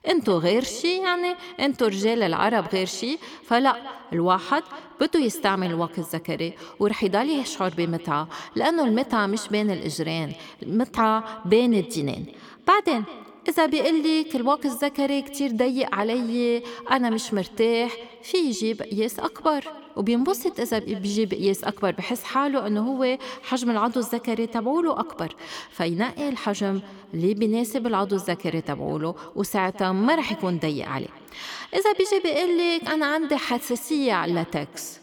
أنتوا غير شي يعني أنتوا رجال العرب غير شي فلا الواحد بده يستعمل الواقع الذكري ورح يضل يشعر بمتعة لأنه المتعة مش بين الإجرين المتعة بين الدينين بعدين إذا بيقول لك الواقع الذكري كتير ضيق علي أنا مش مرتاح في يجيب قياس إيه أكبر وبينبسط إذا بيجيب قياس إيه أكبر بحس حاله أنه هو حجم العضو الذكري تبعوله أكبر فينقي الحجم اللي بيناسب العضو الذكري تبعوله وساعتها ما رح يكون ضيق عليه إذا بيجي بيقول لك أنا عندي حساسية على لاتكس